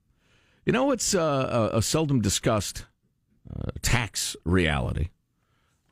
You know, it's uh, a seldom discussed uh, tax reality.